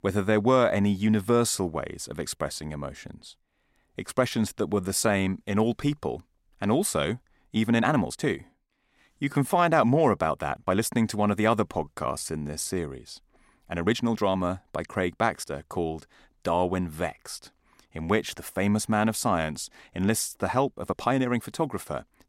whether there were any universal ways of expressing emotions. Expressions that were the same in all people, and also even in animals, too. You can find out more about that by listening to one of the other podcasts in this series an original drama by Craig Baxter called Darwin Vexed, in which the famous man of science enlists the help of a pioneering photographer